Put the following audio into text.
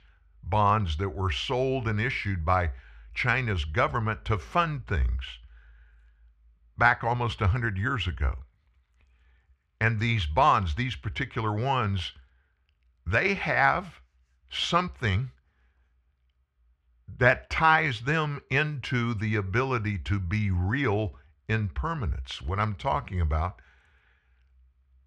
bonds that were sold and issued by china's government to fund things back almost a hundred years ago and these bonds these particular ones they have something that ties them into the ability to be real in permanence. what i'm talking about